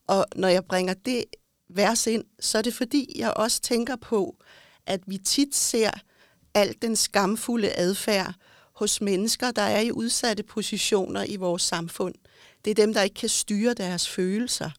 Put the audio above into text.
Og når jeg bringer det vers ind, så er det fordi, jeg også tænker på, at vi tit ser al den skamfulde adfærd hos mennesker, der er i udsatte positioner i vores samfund. Det er dem, der ikke kan styre deres følelser.